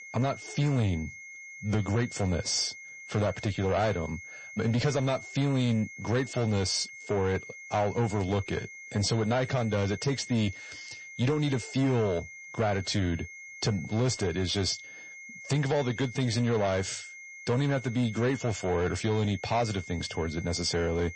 I'm not feeling the gratefulness for that particular item. And because I'm not feeling gratefulness for it, I'll overlook it. And so what Nikon does, it takes the, you don't need to feel gratitude to list it, is just think of all the good things in your life. Don't even have to be grateful for it or feel any positive things towards it necessarily,